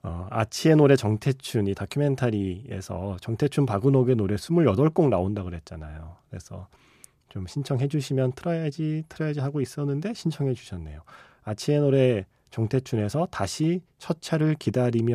어, 아~ 치의 노래 정태춘 이다큐멘터리에서 정태춘 바구 옥의 노래 (28곡) 나온다고 그랬잖아요 그래서 좀 신청해 주시면 틀어야지 틀어야지 하고 있었는데 신청해 주셨네요 아치의 노래 정태춘에서 다시 첫 차를